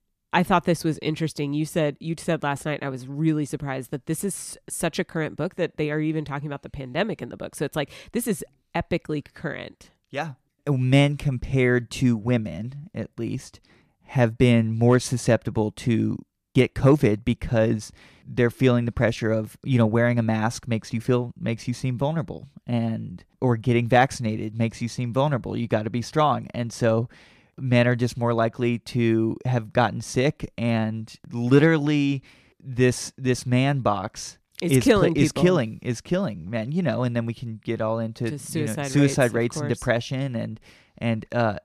I thought this was interesting you said you said last night and I was really surprised that this is such a current book that they are even talking about the pandemic in the book so it's like this is epically current yeah men compared to women at least have been more susceptible to Get COVID because they're feeling the pressure of, you know, wearing a mask makes you feel, makes you seem vulnerable and, or getting vaccinated makes you seem vulnerable. You got to be strong. And so men are just more likely to have gotten sick and literally this, this man box. Is, is killing pla- is killing is killing men you know and then we can get all into suicide, you know, suicide rates, rates and depression and and uh